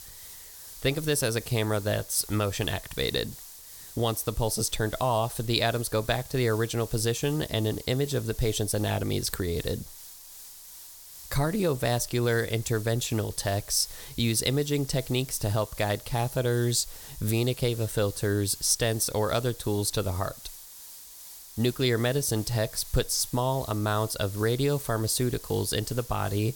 Think of this as a camera that's motion activated. Once the pulse is turned off, the atoms go back to the original position and an image of the patient's anatomy is created. Cardiovascular interventional techs use imaging techniques to help guide catheters, vena cava filters, stents or other tools to the heart. Nuclear medicine techs put small amounts of radiopharmaceuticals into the body